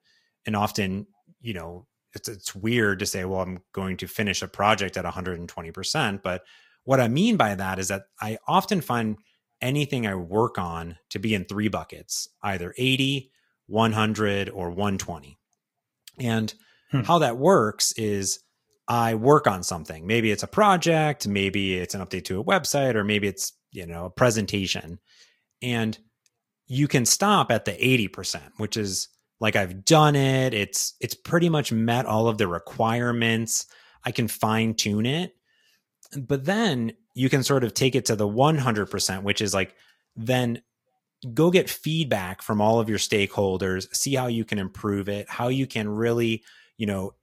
and often you know it's it's weird to say well i'm going to finish a project at 120% but what i mean by that is that i often find anything i work on to be in three buckets either 80 100 or 120 and hmm. how that works is I work on something. Maybe it's a project, maybe it's an update to a website or maybe it's, you know, a presentation. And you can stop at the 80%, which is like I've done it, it's it's pretty much met all of the requirements. I can fine tune it. But then you can sort of take it to the 100%, which is like then go get feedback from all of your stakeholders, see how you can improve it, how you can really you know,